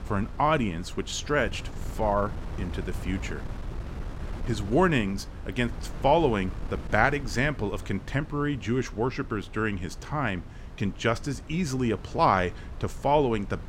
for an audience which stretched far into the future his warnings against following the bad example of contemporary jewish worshippers during his time can just as easily apply to following the